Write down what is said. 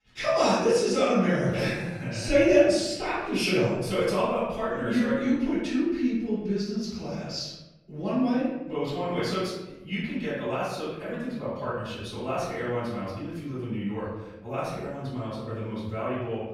Come on, this is un-American. Say that. Stop the show. So, so it's all about partners. Right? You put two people business class one way? Well, it was one way. So it's you can get Alaska. So everything's about partnerships. So Alaska Airlines Miles, even if you live in New York, Alaska Airlines Miles are the most valuable